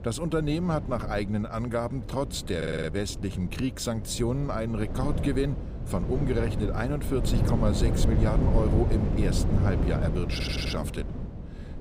Das Unternehmen hat nach eigenen Angaben trotz der westlichen Kriegssanktionen einen Rekordgewinn von umgerechnet 41,6 Milliarden Euro im ersten Halbjahr erwirtschaftet.